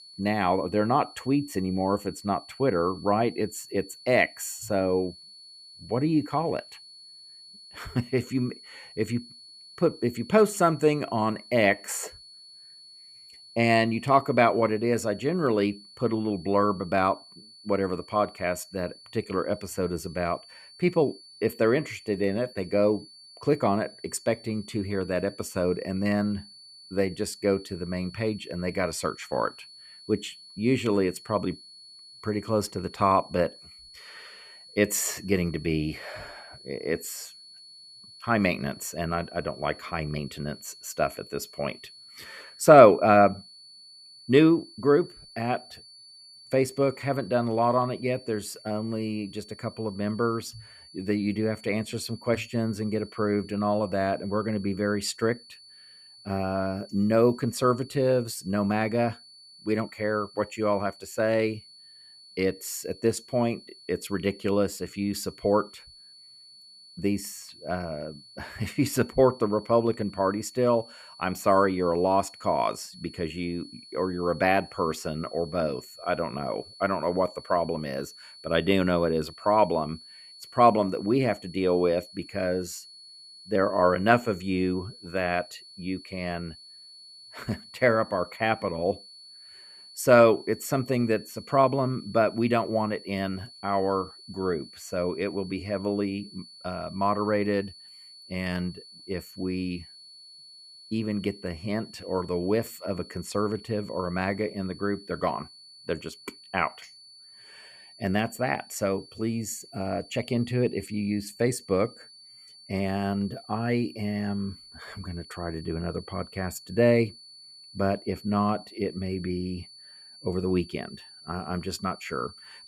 now they're not tweets anymore if it's not twitter right it's it's x so what do you call it if you if you put if you post something on x and you talk about what it is i generally put a little blurb about whatever the podcast that particular episode is about people if they're interested in it they go click on it expecting to hear that episode and then they just go to the main page and they got to search for it which usually it's probably pretty close to the top but it's getting to be it's high maintenance and i, I don't like high maintenance stuff at this point so uh, new group at facebook haven't done a lot on it yet there's only just a couple of members that you do have to answer some questions and get approved and all of that and we're going to be very strict uh, no conservatives no maga we don't care what you all have to say. It's at this point, it's ridiculous if you support these uh, if you support the Republican Party still, I'm sorry you're a lost cause because you or you're a bad person or both. I don't know. I don't know what the problem is, but I do know it is a problem. It's a problem that we have to deal with because there are enough of you that you can tear up our capital. So it's something that's a problem, but we don't want it in our group. So it will be heavily uh, moderated, and if we even get the hint or the whiff of a conservative or a MAGA in the group, they're gone. They're just out, and that's that. So please uh, check into it if you use Facebook. And I am I'm going to try to do another podcast today, but if not, it may be. Over the weekend, uh, I'm just not sure.